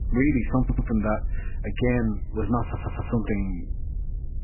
really something that again was not something